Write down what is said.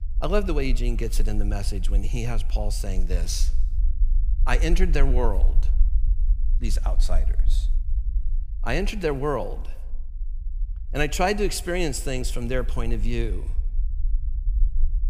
I love the way Eugene gets it in the message when he has Paul saying this I entered their world, these outsiders. I entered their world and I tried to experience things from their point of view,